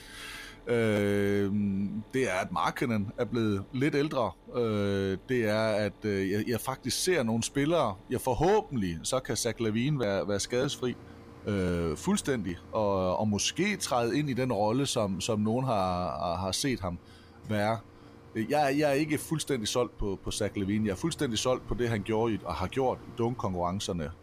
øh, det er, at marken er blevet lidt ældre. Øh, det er, at jeg, jeg faktisk ser nogle spillere, jeg forhåbentlig, så kan Zach Levine være, være skadesfri, Øh, fuldstændig, og, og måske træde ind i den rolle, som, som nogen har, har set ham være. Jeg, jeg er ikke fuldstændig solgt på, på Zach Levine. Jeg er fuldstændig solgt på det, han gjorde i, og har gjort i dunk-konkurrencerne.